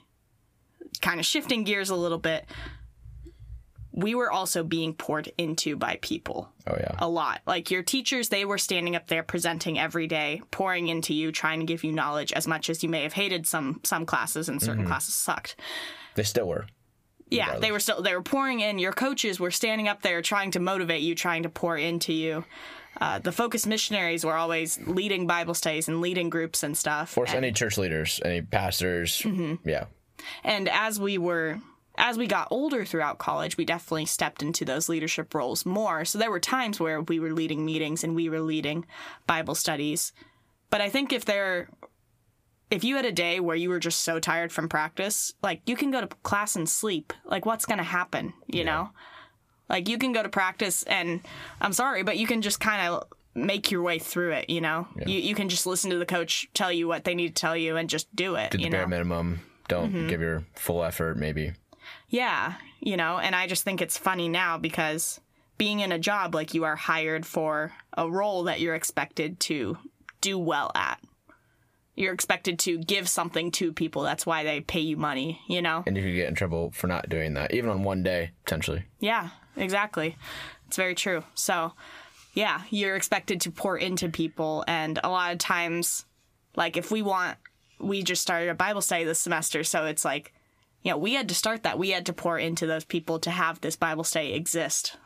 kind of shifting gears a little bit. We were also being poured into by people. Oh yeah. A lot, like your teachers. They were standing up there presenting every day, pouring into you, trying to give you knowledge. As much as you may have hated some some classes, and certain mm-hmm. classes sucked. They still were. Yeah, regardless. they were still they were pouring in. Your coaches were standing up there trying to motivate you, trying to pour into you. Uh, the focus missionaries were always leading Bible studies and leading groups and stuff. Of course, and, any church leaders, any pastors, mm-hmm. yeah. And as we were, as we got older throughout college, we definitely stepped into those leadership roles more. So there were times where we were leading meetings and we were leading Bible studies. But I think if there if you had a day where you were just so tired from practice, like you can go to class and sleep, like what's gonna happen? You yeah. know, like you can go to practice, and I'm sorry, but you can just kind of make your way through it. You know, yeah. you you can just listen to the coach tell you what they need to tell you and just do it. Did you the bare know, bare minimum, don't mm-hmm. give your full effort, maybe. Yeah, you know, and I just think it's funny now because being in a job like you are hired for a role that you're expected to do well at you're expected to give something to people. That's why they pay you money, you know? And you could get in trouble for not doing that even on one day potentially. Yeah, exactly. It's very true. So, yeah, you're expected to pour into people and a lot of times like if we want we just started a Bible study this semester, so it's like you know, we had to start that we had to pour into those people to have this Bible study exist